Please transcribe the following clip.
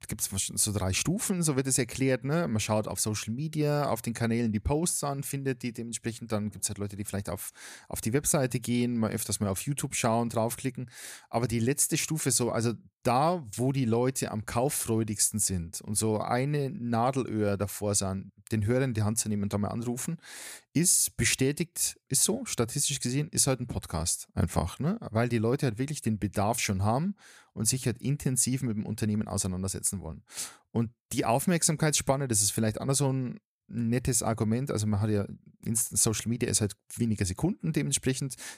Gibt es so drei Stufen, so wird es erklärt. Ne? Man schaut auf Social Media, auf den Kanälen die Posts an, findet die dementsprechend. Dann gibt es halt Leute, die vielleicht auf, auf die Webseite gehen, mal öfters mal auf YouTube schauen, draufklicken. Aber die letzte Stufe, so, also da, wo die Leute am kauffreudigsten sind und so eine Nadelöhr davor sind, den hören die Hand zu nehmen und da mal anrufen, ist bestätigt, ist so, statistisch gesehen, ist halt ein Podcast einfach. Ne? Weil die Leute halt wirklich den Bedarf schon haben und sich halt intensiv mit dem Unternehmen auseinandersetzen wollen. Und die Aufmerksamkeitsspanne, das ist vielleicht anders so ein nettes Argument. Also man hat ja Inst- Social Media ist halt weniger Sekunden dementsprechend.